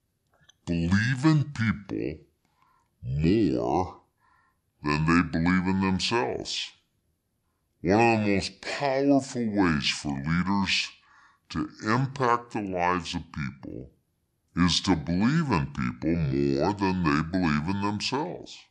Believe in people more than they believe in themselves. One of the most powerful ways for leaders to impact the lives of people is to believe in people more than they believe in themselves.